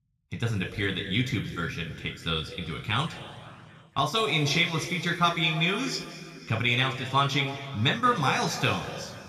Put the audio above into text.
it doesn't appear that youtube's version takes those into account also in shameless feature copying news company announced it's launching member milestones